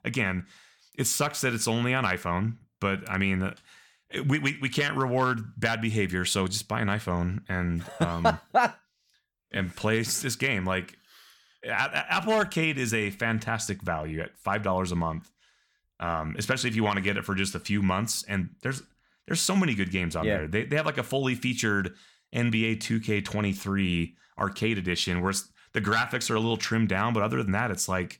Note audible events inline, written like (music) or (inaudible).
again, it sucks that it's only on iPhone. But I mean, it, we, we we can't reward bad behavior, so just buy an iPhone and um (laughs) and play this game. Like a- a- Apple Arcade is a fantastic value at five dollars a month, Um, especially if you want to get it for just a few months. And there's there's so many good games on yeah. there. They, they have like a fully featured NBA Two K Twenty Three Arcade Edition where it's, the graphics are a little trimmed down, but other than that, it's like,